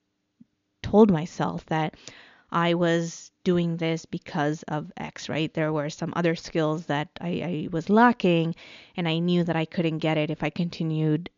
told myself that i was doing this because of x right there were some other skills that i, I was lacking and i knew that i couldn't get it if i continued